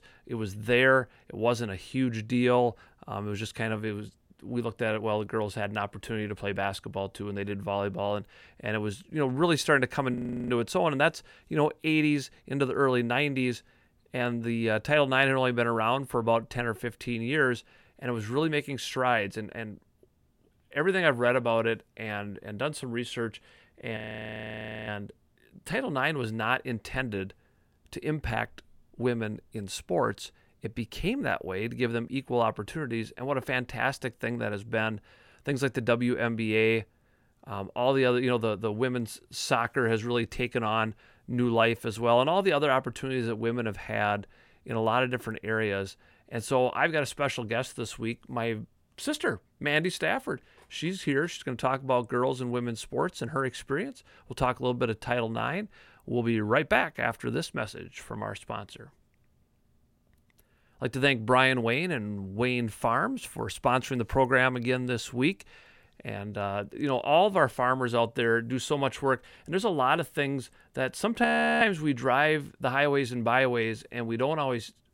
it was there. It wasn't a huge deal. Um, it was just kind of it was. We looked at it. Well, the girls had an opportunity to play basketball too, and they did volleyball, and and it was you know really starting to come into its own. And that's you know 80s into the early 90s. And the uh, Title IX had only been around for about 10 or 15 years, and it was really making strides and, and everything I've read about it and and done some research and Title IX was not intended to impact women in sports. It became that way to give them equal opportunities. And what a fantastic thing that has been. things like the WMBA, um, all the other you know the, the women's soccer has really taken on new life as well. and all the other opportunities that women have had, in a lot of different areas. And so I've got a special guest this week, my sister, Mandy Stafford. She's here. She's going to talk about girls and women's sports and her experience. We'll talk a little bit of Title IX. We'll be right back after this message from our sponsor. I'd like to thank Brian Wayne and Wayne Farms for sponsoring the program again this week. And, uh, you know, all of our farmers out there do so much work. And there's a lot of things that sometimes we drive the highways and byways and we don't always,